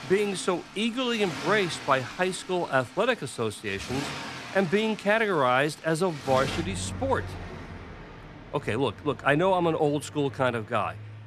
being so eagerly embraced by high school athletic associations and being categorized as a varsity sport okay look look i know i'm an old school kind of guy